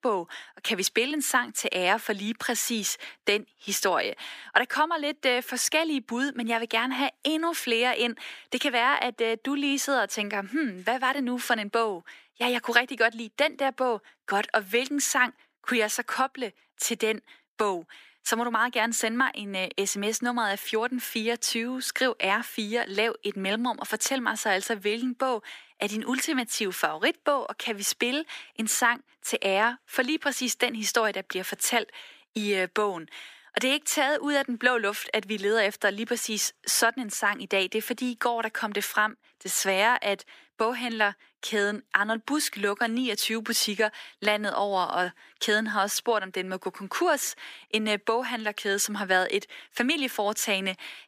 Og kan vi spille en sang til ære for lige præcis den historie? Og der kommer lidt forskellige bud, men jeg vil gerne have endnu flere ind. Det kan være, at du lige sidder og tænker, hmm, hvad var det nu for en bog? Ja, jeg kunne rigtig godt lide den der bog. Godt, og hvilken sang kunne jeg så koble til den bog? Så må du meget gerne sende mig en uh, sms nummeret 1424, skriv R4, lav et mellemrum og fortæl mig så altså, hvilken bog er din ultimative favoritbog, og kan vi spille en sang til ære for lige præcis den historie, der bliver fortalt i uh, bogen. Og det er ikke taget ud af den blå luft, at vi leder efter lige præcis sådan en sang i dag. Det er fordi i går, der kom det frem desværre, at boghandler. Kæden Arnold Busk lukker 29 butikker landet over, og kæden har også spurgt, om den må gå konkurs. En boghandlerkæde, som har været et familieforetagende